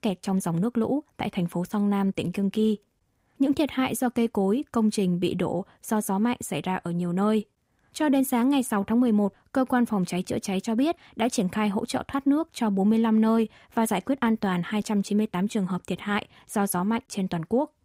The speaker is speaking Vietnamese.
kẹt trong dòng nước lũ tại thành phố Songnam tỉnh Gyeonggi. Những thiệt hại do cây cối, công trình bị đổ do gió mạnh xảy ra ở nhiều nơi cho đến sáng ngày 6 tháng 11, cơ quan phòng cháy chữa cháy cho biết đã triển khai hỗ trợ thoát nước cho 45 nơi và giải quyết an toàn 298 trường hợp thiệt hại do gió mạnh trên toàn quốc.